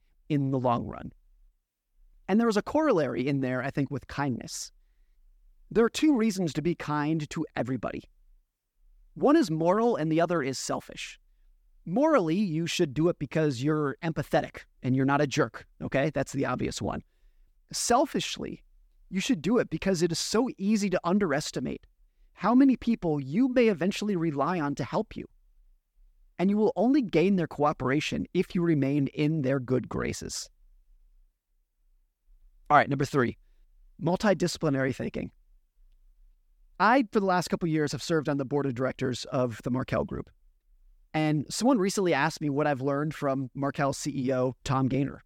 in the long run. And there is a corollary in there, I think, with kindness. There are two reasons to be kind to everybody one is moral and the other is selfish. Morally, you should do it because you're empathetic and you're not a jerk, okay? That's the obvious one. Selfishly, you should do it because it is so easy to underestimate how many people you may eventually rely on to help you and you will only gain their cooperation if you remain in their good graces all right number three multidisciplinary thinking i for the last couple of years have served on the board of directors of the markel group and someone recently asked me what i've learned from markel ceo tom gaynor